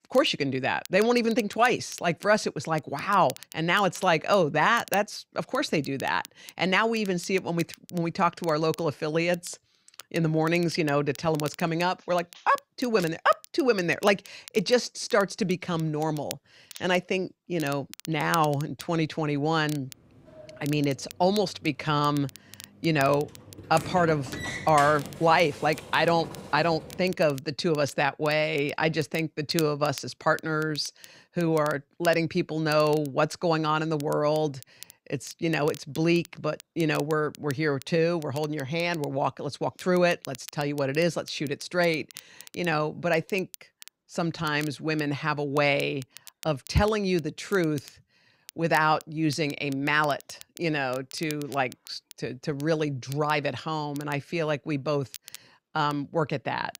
of course you can do that. They won't even think twice. Like for us it was like, wow. And now it's like, oh, that that's of course they do that. And now we even see it when we th- when we talk to our local affiliates in the mornings, you know, to tell them what's coming up. We're like, up oh, two women there. Up oh, two women there. Like it just starts to become normal. And I think, you know, now in 2021, I mean, it's almost become, you know, a part of our life. Like I don't I don't think of the two of us that way. I just think the two of us as partners who are letting people know what's going on in the world. It's, you know, it's bleak, but you know, we're we're here too. We're holding your hand. We're walking, let's walk through it. Let's tell you what it is. Let's shoot it straight. You know, but I think sometimes women have a way of telling you the truth without using a mallet, you know, to like to to really drive it home. And I feel like we both um, work at that.